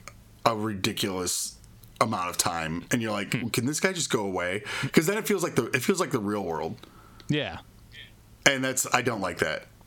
a ridiculous amount of time, and you're like, mm-hmm. can this guy just go away? Because then it feels like the it feels like the real world. Yeah, and that's I don't like that